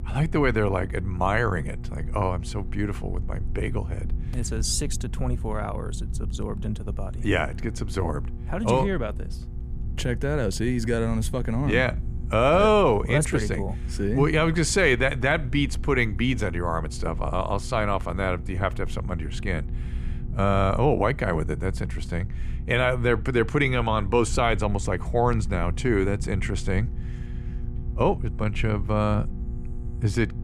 I like the way they're like admiring it. Like, oh, I'm so beautiful with my bagel head. It says six to 24 hours. It's absorbed into the body. Yeah, it gets absorbed. How did you oh. hear about this? Check that out. See, he's got it on his fucking arm. Yeah. Oh, oh interesting. Well, that's cool. See, well, yeah, I was gonna say that that beats putting beads under your arm and stuff. I'll, I'll sign off on that. If You have to have something under your skin. Uh, oh, a white guy with it. That's interesting. And I, they're, they're putting them on both sides almost like horns now, too. That's interesting. Oh, a bunch of. Uh, is it.